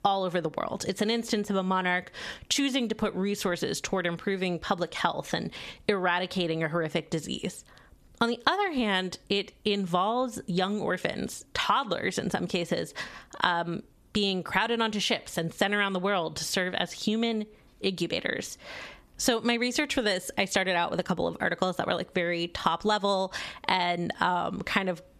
all over the world. It's an instance of a monarch choosing to put resources toward improving public health and eradicating a horrific disease. On the other hand, it involves young orphans, toddlers in some cases. Um being crowded onto ships and sent around the world to serve as human incubators. So my research for this, I started out with a couple of articles that were like very top level and um, kind of